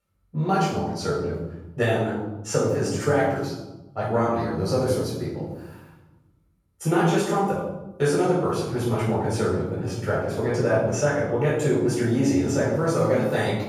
much more conservative than some of his detractors, like Romney or those other sorts of people. It's not just Trump, though. There's another person who's much more conservative than his detractors. We'll get to that in a second. We'll get to Mr. Yeezy in a second. First, though, I've got to thank